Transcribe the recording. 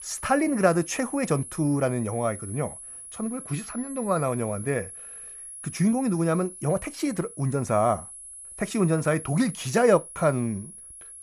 스탈린그라드 최후의 전투라는 영화가 있거든요. 1993년 도안 나온 영화인데, 그 주인공이 누구냐면, 영화 택시 운전사, 택시 운전사의 독일 기자 역한,